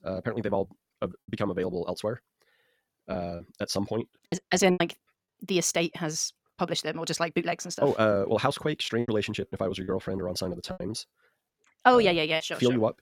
Uh, apparently, they've all uh, become available elsewhere uh, at some point. As as in, like the estate has publish them or just like bootlegs and stuff oh uh well housequake strange relationship and if i was your girlfriend or on sign of the times oh yeah uh, yeah yeah sure feel sure. you up